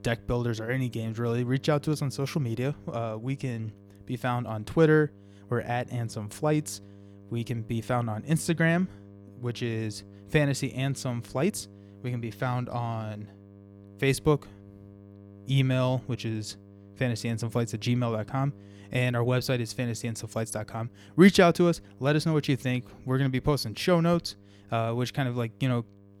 deck builders or any games really reach out to us on social media uh, we can be found on twitter we're at ansom flights we can be found on instagram which is fantasy Ansem flights we can be found on Facebook, email, which is at gmail.com, and our website is fantasyandsomeflights.com. Reach out to us. Let us know what you think. We're going to be posting show notes, uh, which kind of like you know